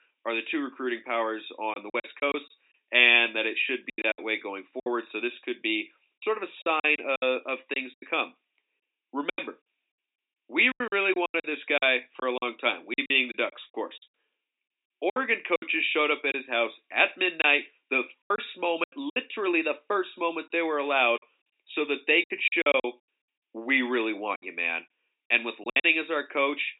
are the two recruiting powers on the West Coast and that it should be that way going forward. So this could be sort of a sign of, of things to come. Remember, we really wanted this guy for a long time. We, being the Ducks, of course. Oregon coaches showed up at his house at midnight, the first moment, literally the first moment they were allowed, so that they could show, We really want you, man. And with Lanning as our coach,